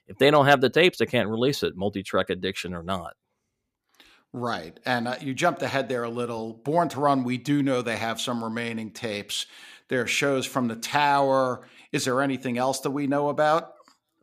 if they don't have the tapes, they can't release it, multi track addiction or not. Right. And uh, you jumped ahead there a little. Born to Run, we do know they have some remaining tapes. There are shows from the tower. Is there anything else that we know about?